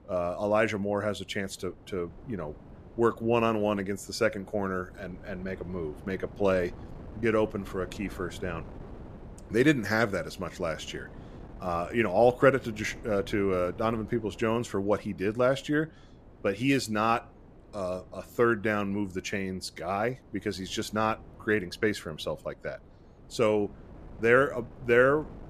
uh, Elijah Moore has a chance to to you know work one on one against the second corner and and make a move, make a play, get open for a key first down. They didn't have that as much last year. Uh, you know, all credit to, uh, to uh, Donovan Peoples-Jones for what he did last year, but he is not a, a third-down-move-the-chains guy because he's just not creating space for himself like that. So their, uh, their